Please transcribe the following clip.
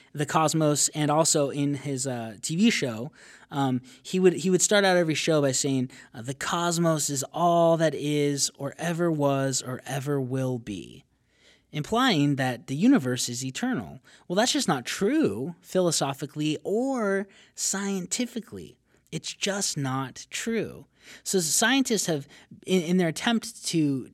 The Cosmos, and also in his uh, TV show, um, he, would, he would start out every show by saying, uh, the cosmos is all that is or ever was or ever will be. Implying that the universe is eternal. Well, that's just not true philosophically or scientifically. It's just not true. So, scientists have, in their attempt to,